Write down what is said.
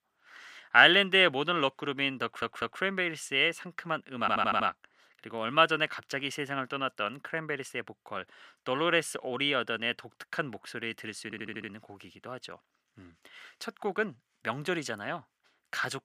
아일랜드의 모든 록 그룹인 더 크렘베리스의 상큼한 음악, 그리고 얼마 전에 갑자기 세상을 떠났던 크렘베리스의 보컬 돌로레스 오리어던의 독특한 목소리를 들을 수 있는 곡이기도 하죠. 음. 첫 곡은 명절이잖아요.